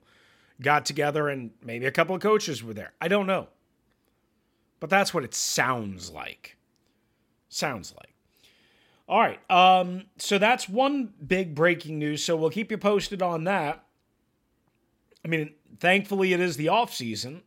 got together, and maybe a couple of coaches were there. I don't know. But that's what it sounds like. Sounds like. All right. Um, so that's one big breaking news. So we'll keep you posted on that. I mean, thankfully, it is the off season,